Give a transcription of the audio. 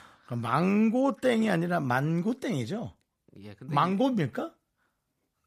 망고 땡이 아니라 망고 땡이죠. 예, 근데 망고입니까?